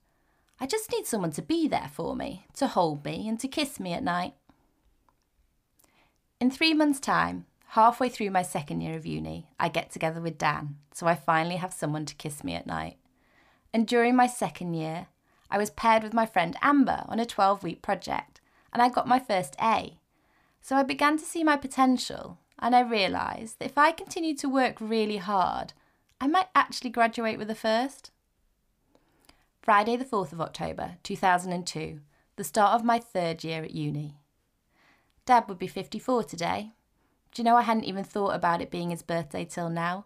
I just need someone to be there for me, to hold me and to kiss me at night. In three months' time, halfway through my second year of uni, I get together with Dan, so I finally have someone to kiss me at night. And during my second year, I was paired with my friend Amber on a 12-week project, and I got my first A. So I began to see my potential, and I realised that if I continued to work really hard, I might actually graduate with a first. Friday, the 4th of October 2002, the start of my third year at uni. Dad would be 54 today. Do you know, I hadn't even thought about it being his birthday till now.